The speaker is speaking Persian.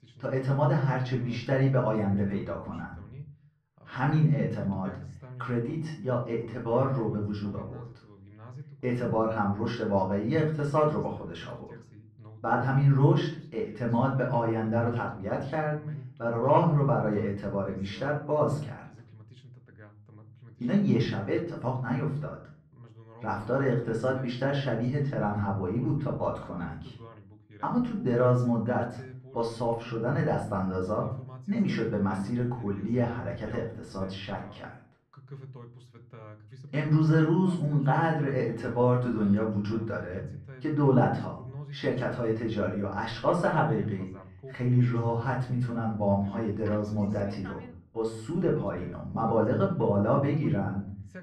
تا اعتماد هرچه بیشتری به آینده پیدا کنن. همین اعتماد کردیت یا اعتبار رو به وجود آورد. اعتبار هم رشد واقعی اقتصاد رو با خودش آورد. بعد همین رشد اعتماد به آینده رو تقویت کرد و راه رو برای اعتبار بیشتر باز کرد. اینا یه شبه اتفاق نیفتاد. رفتار اقتصاد بیشتر شبیه ترن هوایی بود تا بادکنک. اما تو دراز مدت با صاف شدن دست نمیشد به مسیر کلی حرکت اقتصاد شک کرد. امروز روز قدر اعتبار تو دنیا وجود داره که دولت ها، شرکت های تجاری و اشخاص حقیقی خیلی راحت میتونن وام های دراز مدتی رو با سود پایین و مبالغ بالا بگیرن